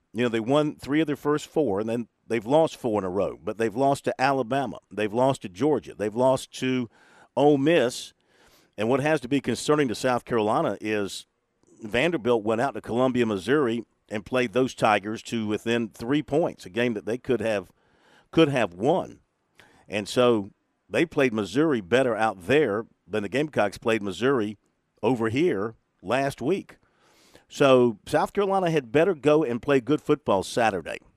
you know, they won three of their first four, and then. They've lost four in a row, but they've lost to Alabama, they've lost to Georgia, they've lost to Ole Miss, and what has to be concerning to South Carolina is Vanderbilt went out to Columbia, Missouri, and played those Tigers to within three points—a game that they could have could have won—and so they played Missouri better out there than the Gamecocks played Missouri over here last week. So South Carolina had better go and play good football Saturday